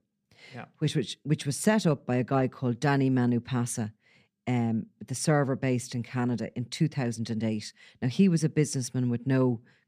which which was set up by a guy called Danny Manupasa, um, the server based in Canada in 2008. Now, he was a businessman with no